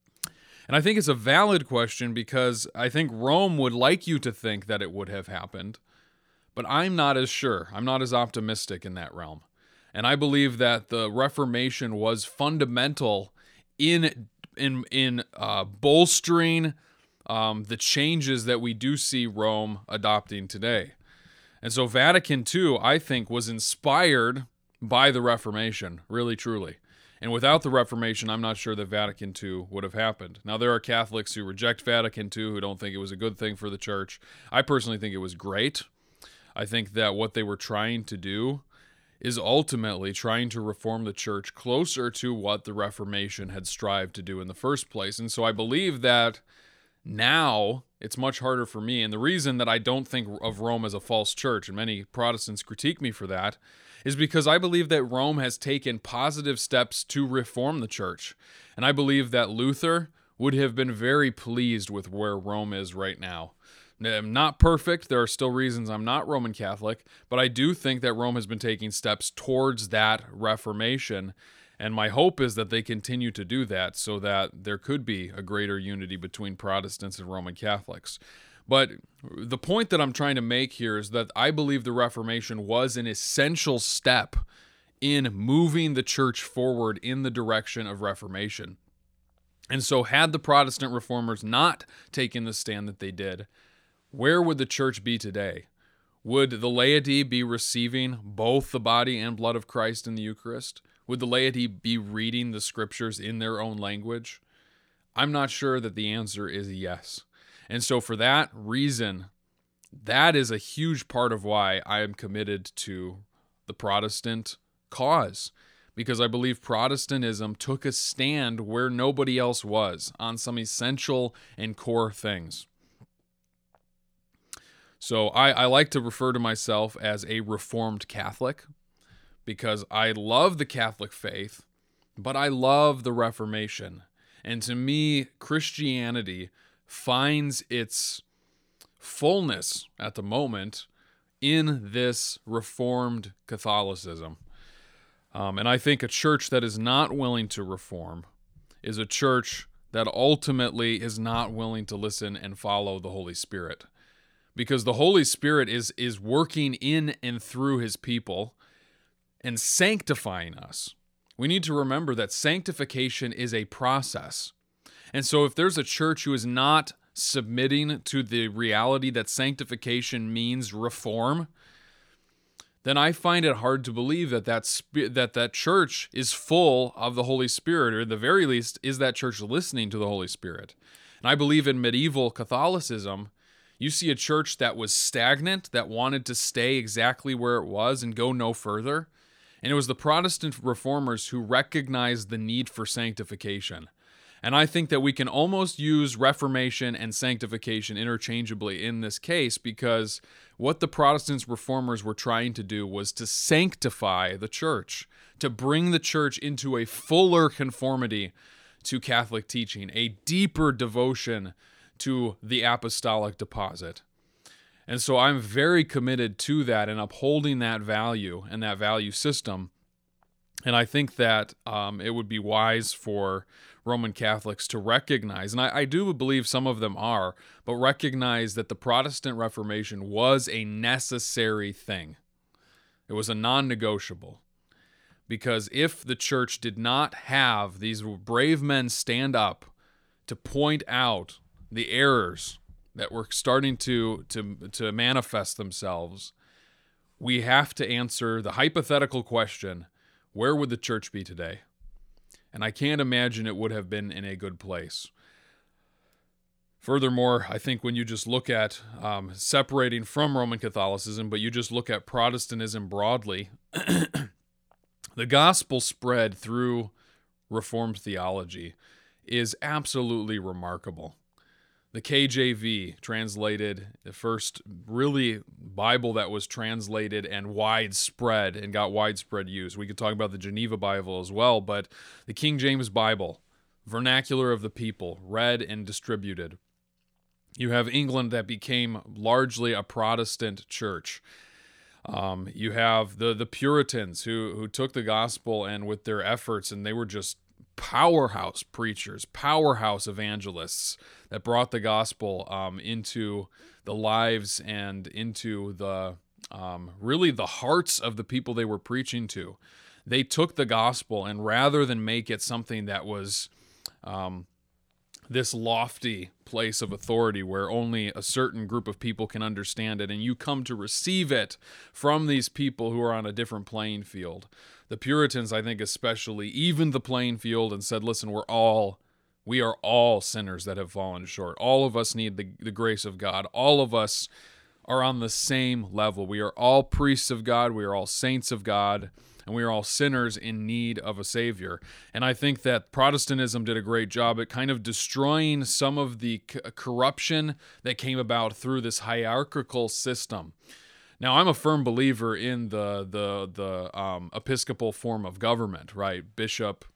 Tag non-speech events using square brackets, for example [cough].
And I think it's a valid question because I think Rome would like you to think that it would have happened. But I'm not as sure. I'm not as optimistic in that realm. And I believe that the Reformation was fundamental in, in, in uh, bolstering um, the changes that we do see Rome adopting today. And so, Vatican II, I think, was inspired by the Reformation, really, truly. And without the Reformation, I'm not sure that Vatican II would have happened. Now, there are Catholics who reject Vatican II, who don't think it was a good thing for the church. I personally think it was great. I think that what they were trying to do. Is ultimately trying to reform the church closer to what the Reformation had strived to do in the first place. And so I believe that now it's much harder for me. And the reason that I don't think of Rome as a false church, and many Protestants critique me for that, is because I believe that Rome has taken positive steps to reform the church. And I believe that Luther would have been very pleased with where Rome is right now. I'm not perfect. There are still reasons I'm not Roman Catholic, but I do think that Rome has been taking steps towards that Reformation. And my hope is that they continue to do that so that there could be a greater unity between Protestants and Roman Catholics. But the point that I'm trying to make here is that I believe the Reformation was an essential step in moving the church forward in the direction of Reformation. And so, had the Protestant reformers not taken the stand that they did, where would the church be today? Would the laity be receiving both the body and blood of Christ in the Eucharist? Would the laity be reading the scriptures in their own language? I'm not sure that the answer is yes. And so, for that reason, that is a huge part of why I am committed to the Protestant cause, because I believe Protestantism took a stand where nobody else was on some essential and core things. So, I, I like to refer to myself as a Reformed Catholic because I love the Catholic faith, but I love the Reformation. And to me, Christianity finds its fullness at the moment in this Reformed Catholicism. Um, and I think a church that is not willing to reform is a church that ultimately is not willing to listen and follow the Holy Spirit. Because the Holy Spirit is, is working in and through his people and sanctifying us. We need to remember that sanctification is a process. And so, if there's a church who is not submitting to the reality that sanctification means reform, then I find it hard to believe that that, that, that church is full of the Holy Spirit, or at the very least, is that church listening to the Holy Spirit? And I believe in medieval Catholicism. You see a church that was stagnant, that wanted to stay exactly where it was and go no further. And it was the Protestant reformers who recognized the need for sanctification. And I think that we can almost use reformation and sanctification interchangeably in this case, because what the Protestant reformers were trying to do was to sanctify the church, to bring the church into a fuller conformity to Catholic teaching, a deeper devotion. To the apostolic deposit. And so I'm very committed to that and upholding that value and that value system. And I think that um, it would be wise for Roman Catholics to recognize, and I, I do believe some of them are, but recognize that the Protestant Reformation was a necessary thing. It was a non negotiable. Because if the church did not have these brave men stand up to point out, the errors that were starting to, to, to manifest themselves, we have to answer the hypothetical question where would the church be today? And I can't imagine it would have been in a good place. Furthermore, I think when you just look at um, separating from Roman Catholicism, but you just look at Protestantism broadly, [clears throat] the gospel spread through Reformed theology is absolutely remarkable. The KJV translated the first really Bible that was translated and widespread and got widespread use. We could talk about the Geneva Bible as well, but the King James Bible, vernacular of the people, read and distributed. You have England that became largely a Protestant church. Um, you have the the Puritans who who took the gospel and with their efforts, and they were just powerhouse preachers powerhouse evangelists that brought the gospel um, into the lives and into the um, really the hearts of the people they were preaching to they took the gospel and rather than make it something that was um, this lofty place of authority where only a certain group of people can understand it and you come to receive it from these people who are on a different playing field the puritans i think especially even the playing field and said listen we're all we are all sinners that have fallen short all of us need the, the grace of god all of us are on the same level we are all priests of god we are all saints of god and we are all sinners in need of a savior and i think that protestantism did a great job at kind of destroying some of the c- corruption that came about through this hierarchical system now, I'm a firm believer in the, the, the um, episcopal form of government, right? Bishop,